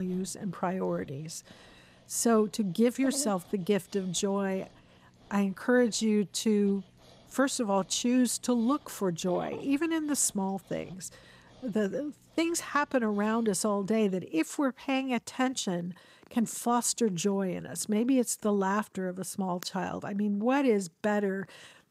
and priorities. So, to give yourself the gift of joy, I encourage you to, first of all, choose to look for joy, even in the small things. The, the things happen around us all day that if we're paying attention can foster joy in us maybe it's the laughter of a small child i mean what is better